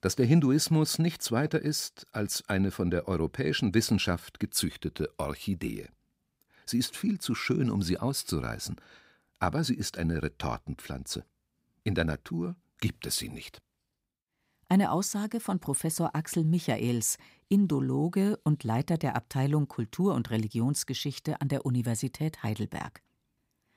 dass der Hinduismus nichts weiter ist als eine von der europäischen Wissenschaft gezüchtete Orchidee. Sie ist viel zu schön, um sie auszureißen, aber sie ist eine Retortenpflanze. In der Natur gibt es sie nicht. Eine Aussage von Professor Axel Michaels, Indologe und Leiter der Abteilung Kultur und Religionsgeschichte an der Universität Heidelberg.